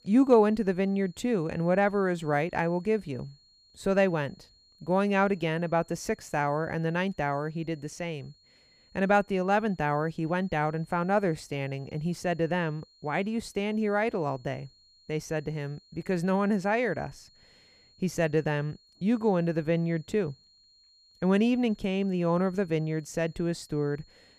you go into the vineyard too and whatever is right i will give you so they went Going out again about the sixth hour and the ninth hour he did the same. And about the eleventh hour he went out and found others standing, and he said to them, Why do you stand here idle all day? They said to him, Because no one has hired us. He said to them, You go into the vineyard too. And when evening came the owner of the vineyard said to his steward,